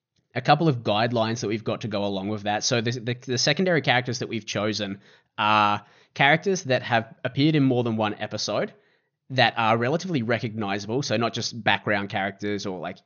A couple of guidelines that we've got to go along with that. So, the, the, the secondary characters that we've chosen are characters that have appeared in more than one episode that are relatively recognizable. So, not just background characters or like